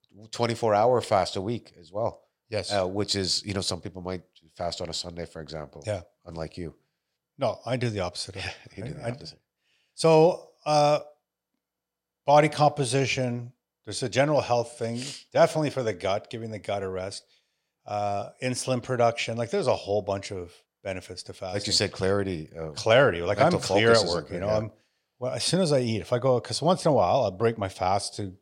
24 hour fast a week as well yes uh, which is you know some people might fast on a sunday for example yeah Unlike you, no, I do the opposite. Of yeah, you do the opposite. I, so, uh, body composition, there's a general health thing definitely for the gut, giving the gut a rest, uh, insulin production like, there's a whole bunch of benefits to fast, like you said, clarity. Uh, clarity, like, I'm clear at work, you know. Good, yeah. I'm well, as soon as I eat, if I go because once in a while I will break my fast to